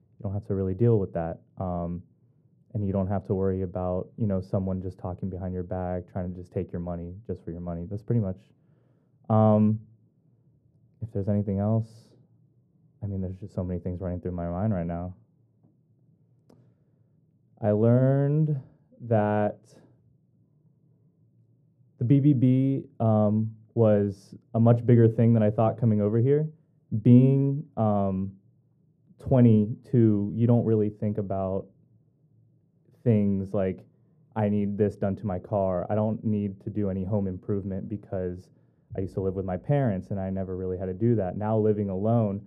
don't have to really deal with that, um, and you don't have to worry about you know someone just talking behind your back, trying to just take your money, just for your money. That's pretty much. Um, if there's anything else, I mean, there's just so many things running through my mind right now. I learned that the BBB um, was a much bigger thing than I thought coming over here, being. Um, 22 you don't really think about things like i need this done to my car i don't need to do any home improvement because i used to live with my parents and i never really had to do that now living alone